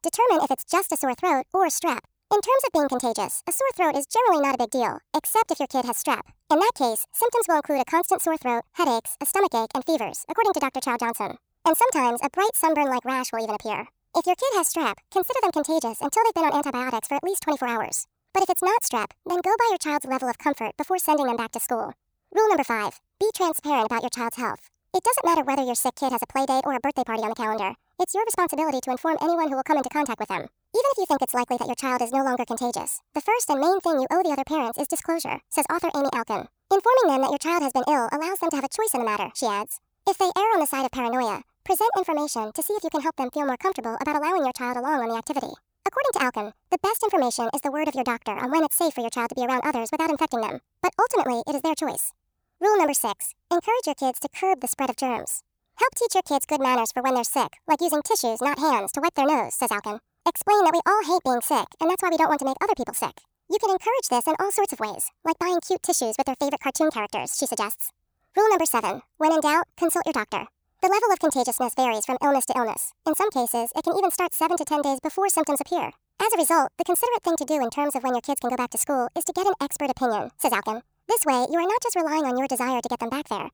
Determine if it's just a sore throat or strep. In terms of being contagious, a sore throat is generally not a big deal, except if your kid has strep. In that case, symptoms will include a constant sore throat, headaches, a stomach ache, and fevers, according to Dr. Chow Johnson. And sometimes a bright sunburn like rash will even appear. If your kid has strep, consider them contagious until they've been on antibiotics for at least 24 hours. But if it's not strep, then go by your child's level of comfort before sending them back to school. Rule number five, be transparent about your child's health. It doesn't matter whether your sick kid has a play date or a birthday party on the calendar, it's your responsibility to inform anyone who will come into contact with them. Even if you think it's likely that your child is no longer contagious, the first and main thing you owe the other parents is disclosure, says author Amy Alkin. Informing them that your child has been ill allows them to have a choice in the matter, she adds. If they err on the side of paranoia, Present information to see if you can help them feel more comfortable about allowing your child along on the activity. According to Alkin, the best information is the word of your doctor on when it's safe for your child to be around others without infecting them, but ultimately it is their choice. Rule number six, encourage your kids to curb the spread of germs. Help teach your kids good manners for when they're sick, like using tissues, not hands, to wipe their nose, says Alkin. Explain that we all hate being sick, and that's why we don't want to make other people sick. You can encourage this in all sorts of ways, like buying cute tissues with their favorite cartoon characters, she suggests. Rule number seven when in doubt, consult your doctor. The level of contagiousness varies from illness to illness. In some cases, it can even start seven to ten days before symptoms appear. As a result, the considerate thing to do in terms of when your kids can go back to school is to get an expert opinion, says Alkin. This way, you are not just relying on your desire to get them back there,